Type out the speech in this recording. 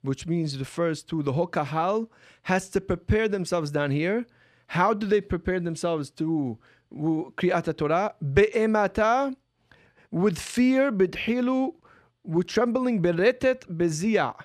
Which means refers to the Hokahal has to prepare themselves down here. How do they prepare themselves to create a Torah? with fear, with trembling, beretet bezia.